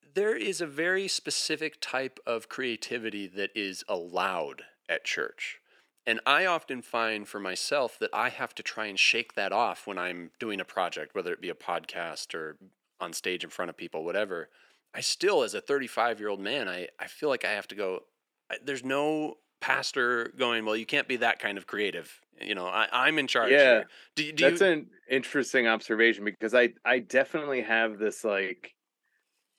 There is a very specific type of creativity that is allowed at church. And I often find for myself that I have to try and shake that off when I'm doing a project, whether it be a podcast or on stage in front of people, whatever. I still, as a 35 year old man, I, I feel like I have to go. I, there's no pastor going. Well, you can't be that kind of creative. You know, I am in charge. Yeah, here. Do, do that's you... an interesting observation because I I definitely have this like